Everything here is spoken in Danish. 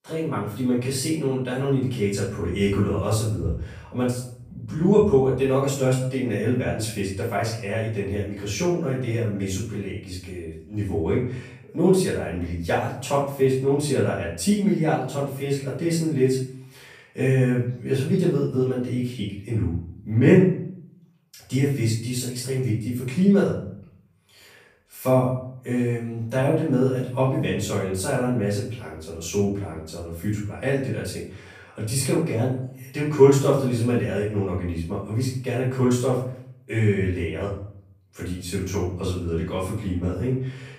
mange, fordi man kan se, nogle, der er nogle indikatorer på det, ekolod og så videre. Og man lurer på, at det nok er størstedelen af alle verdens fisk, der faktisk er i den her migrationer i det her mesopelagiske niveau. Ikke? Nogen siger, at der er en milliardton fisk, nogen siger, at der er 10 milliarder ton fisk, og det er sådan lidt. Øh, så vidt jeg ved, ved man det ikke helt endnu. Men de her fisk, de er så ekstremt vigtige for klimaet. For Øhm, der er jo det med, at op i vandsøjlen, så er der en masse plankton og zooplankton og og alt det der ting. Og de skal jo gerne, det er jo kulstof, der ligesom er lavet i nogle organismer, og vi skal gerne have kulstof øh, læret, fordi CO2 og så videre, det går for klimaet. Ikke?